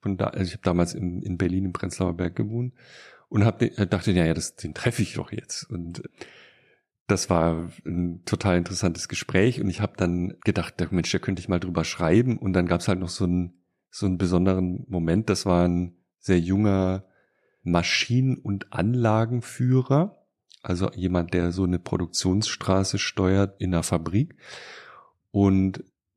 Von da, also ich habe damals in, in Berlin im in Prenzlauer Berg gewohnt und habe dachte, na, ja, ja, den treffe ich doch jetzt und das war ein total interessantes Gespräch. Und ich habe dann gedacht, da Mensch, da könnte ich mal drüber schreiben. Und dann gab es halt noch so, ein, so einen besonderen Moment. Das war ein sehr junger Maschinen- und Anlagenführer. Also jemand, der so eine Produktionsstraße steuert in einer Fabrik. Und